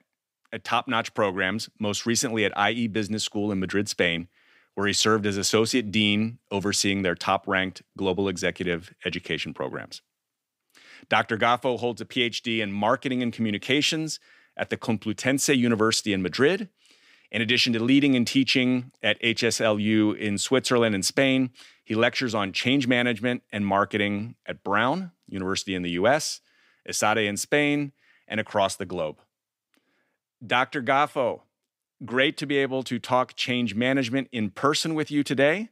at top notch programs, most recently at IE Business School in Madrid, Spain. Where he served as associate dean, overseeing their top ranked global executive education programs. Dr. Gaffo holds a PhD in marketing and communications at the Complutense University in Madrid. In addition to leading and teaching at HSLU in Switzerland and Spain, he lectures on change management and marketing at Brown University in the US, ESADE in Spain, and across the globe. Dr. Gaffo, great to be able to talk change management in person with you today